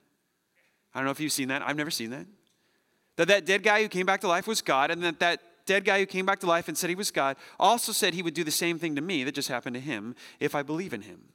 I don't know if you've seen that. I've never seen that. That that dead guy who came back to life was God, and that that dead guy who came back to life and said he was God also said he would do the same thing to me that just happened to him if I believe in him.